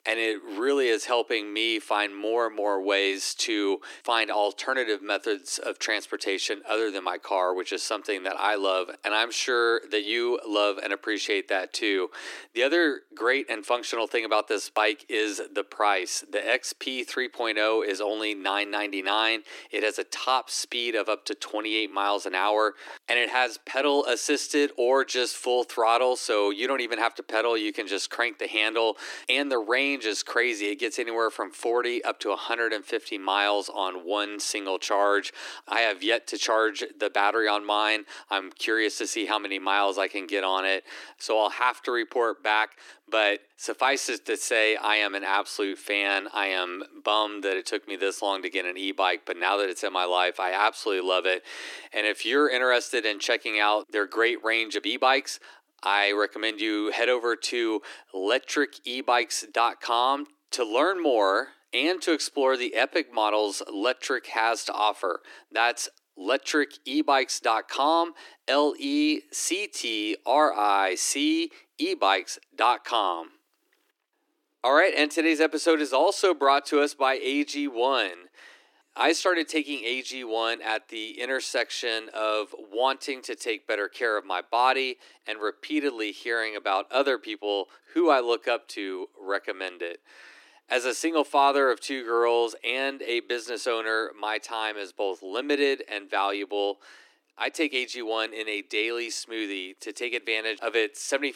and it really is helping me find more and more ways to find alternative methods of transportation other than my car which is something that i love and i'm sure that you love and appreciate that too the other great and functional thing about this bike is the price the xp3.0 is only $999 it has a top speed of up to 28 miles an hour and it has pedal assisted or just full throttle so you don't even have to pedal you can just Crank the handle and the range is crazy. It gets anywhere from 40 up to 150 miles on one single charge. I have yet to charge the battery on mine. I'm curious to see how many miles I can get on it. So I'll have to report back. But suffice it to say, I am an absolute fan. I am bummed that it took me this long to get an e bike. But now that it's in my life, I absolutely love it. And if you're interested in checking out their great range of e bikes, I recommend you head over to electricebikes.com to learn more and to explore the epic models electric has to offer. That's electricebikes.com, L E C T R I C ebikes.com. All right, and today's episode is also brought to us by AG1. I started taking AG1 at the intersection of wanting to take better care of my body and repeatedly hearing about other people who I look up to recommend it. As a single father of two girls and a business owner, my time is both limited and valuable. I take AG1 in a daily smoothie to take advantage of its